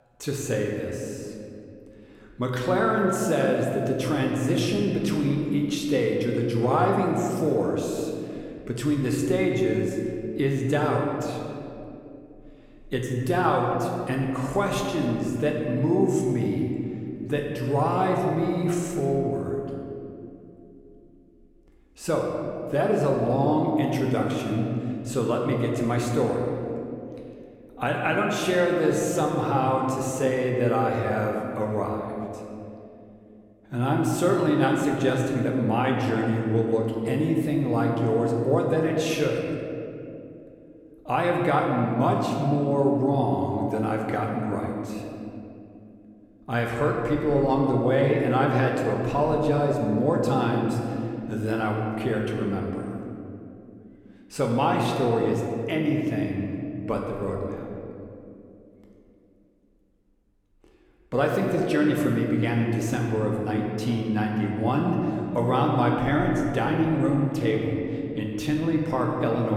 to say this. McLaren says that the transition between each stage or the driving force between the stages is doubt. It's doubt and questions that move me, that drive me forward. So, that is a long introduction, so let me get to my story. I, I don't share this somehow to say that I have arrived. And I'm certainly not suggesting that my journey will look anything like yours or that it should. I have gotten much more wrong than I've gotten right. I have hurt people along the way, and I've had to apologize more times. Than I care to remember. So my story is anything but the roadmap. But I think this journey for me began in December of 1991 around my parents' dining room table in Tinley Park,